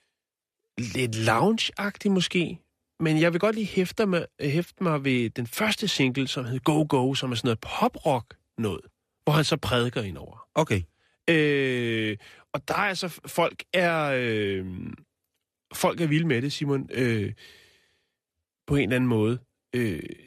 lidt lounge måske. Men jeg vil godt lige hæfte mig, hæfte mig ved den første single, som hed Go Go, som er sådan noget rock noget, hvor han så prædiker ind over. Okay. Øh, og der er altså folk er... Øh, folk er vilde med det, Simon. Øh, på en eller anden måde.